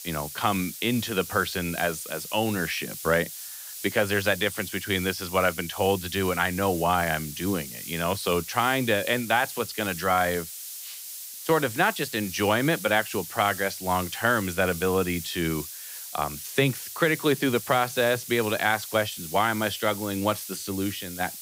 you know come into the person as as ownership right because there's that difference between this is what i've been told to do and i know why i'm doing it you know so trying to and that's what's gonna drive Sort of not just enjoyment, but actual progress long term is that ability to um, think th- critically through the process, be able to ask questions: Why am I struggling? What's the solution? That